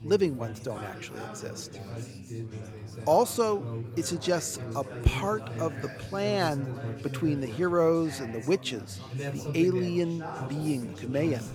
living ones don't actually exist. Also, it suggests a part of the plan between the heroes and the witches, the alien being, the Kamean.